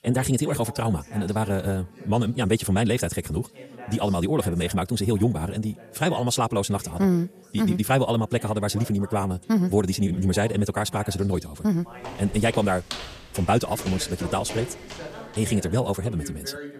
En daar ging het heel erg over trauma. En er waren uh, mannen, ja, een beetje van mijn leeftijd gek genoeg, die allemaal die oorlog hebben meegemaakt toen ze heel jong waren. En die. Vrijwel allemaal slapeloze nachten hadden. Mm-hmm. Die, die, die vrijwel allemaal plekken hadden waar ze liever niet meer kwamen. Mm-hmm. Woorden die ze niet, niet meer zeiden. En met elkaar spraken ze er nooit over. Mm-hmm. En, en jij kwam daar van buitenaf, ondanks dat je de taal spreekt. En je ging het er wel over hebben met die mensen.